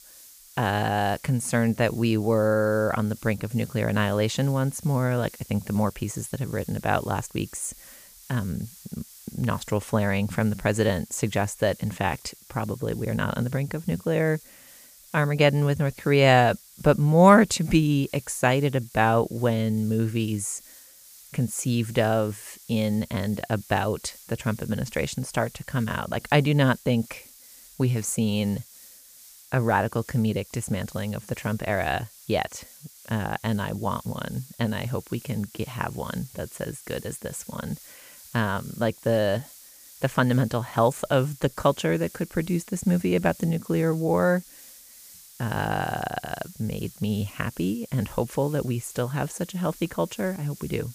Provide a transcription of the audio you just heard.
uh, concerned that we were on the brink of nuclear annihilation once more like i think the more pieces that have written about last week's um, nostril flaring from the president suggests that in fact probably we are not on the brink of nuclear armageddon with north korea but more to be excited about when movies conceived of in and about the trump administration start to come out like i do not think we have seen a radical comedic dismantling of the trump era yet uh, and i want one and i hope we can get, have one that's as good as this one um, like the the fundamental health of the culture that could produce this movie about the nuclear war uh made me happy and hopeful that we still have such a healthy culture. I hope we do.